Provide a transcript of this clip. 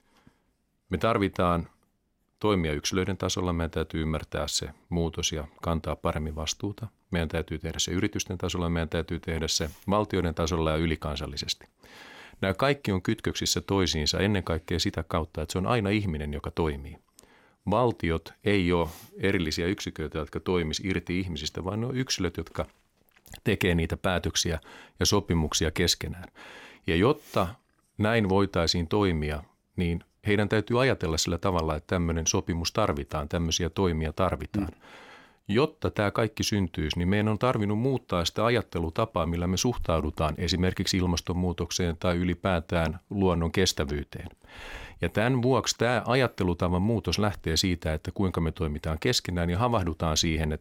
Me tarvitaan toimia yksilöiden tasolla, meidän täytyy ymmärtää se muutos ja kantaa paremmin vastuuta. Meidän täytyy tehdä se yritysten tasolla, meidän täytyy tehdä se valtioiden tasolla ja ylikansallisesti. Nämä kaikki on kytköksissä toisiinsa ennen kaikkea sitä kautta, että se on aina ihminen, joka toimii. Valtiot ei ole erillisiä yksiköitä, jotka toimisivat irti ihmisistä, vaan ne on yksilöt, jotka tekee niitä päätöksiä ja sopimuksia keskenään. Ja jotta näin voitaisiin toimia, niin heidän täytyy ajatella sillä tavalla, että tämmöinen sopimus tarvitaan, tämmöisiä toimia tarvitaan. Jotta tämä kaikki syntyisi, niin meidän on tarvinnut muuttaa sitä ajattelutapaa, millä me suhtaudutaan esimerkiksi ilmastonmuutokseen tai ylipäätään luonnon kestävyyteen. Ja tämän vuoksi tämä ajattelutavan muutos lähtee siitä, että kuinka me toimitaan keskenään ja havahdutaan siihen,